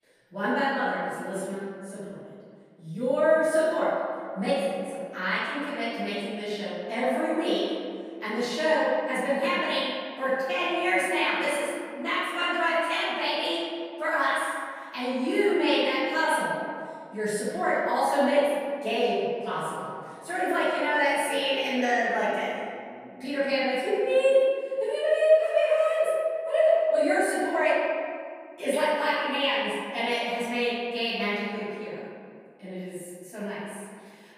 One Bad Mother is listener supported. Your support makes it so I can commit to making this show every week, and the show has been happening for ten years now. This is Max Fun Drive Ten, baby, for us. And you made that possible. Your support also makes Gabe possible. Sort of like you know that scene in the like uh, Peter Pan. Where if you believe, if you believe, clap your hands. Well, your support is like clapping hands, and it has made Gabe magically appear. And it is so nice.